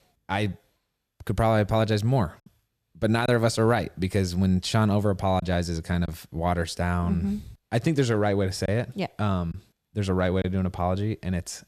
I could probably apologize more, but neither of us are right because when Sean over apologizes, it kind of waters down. Mm-hmm. I think there's a right way to say it. Yeah. Um, there's a right way to do an apology, and it's